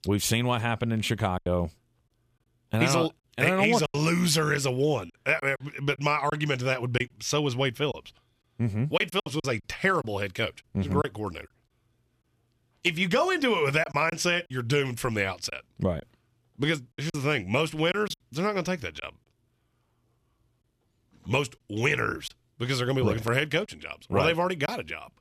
We've seen what happened in Chicago. And He's, I don't, a, and he's I don't a loser as a one, but my argument to that would be: so was Wade Phillips. Mm-hmm. Wade Phillips was a terrible head coach. He's mm-hmm. a great coordinator. If you go into it with that mindset, you're doomed from the outset, right? Because here's the thing: most winners they're not going to take that job. Most winners because they're going to be looking right. for head coaching jobs. Well, right. they've already got a job,